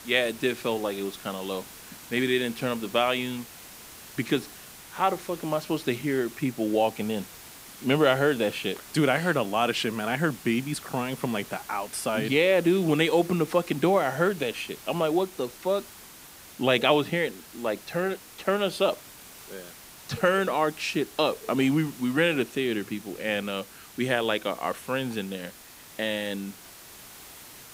Yeah, it did feel like it was kind of low. Maybe they didn't turn up the volume. Because how the fuck am I supposed to hear people walking in? Remember, I heard that shit. Dude, I heard a lot of shit, man. I heard babies crying from like the outside. Yeah, dude, when they opened the fucking door, I heard that shit. I'm like, what the fuck? Like, I was hearing, like, turn turn us up. Yeah. Turn our shit up. I mean, we we rented a theater, people, and uh, we had like our, our friends in there, and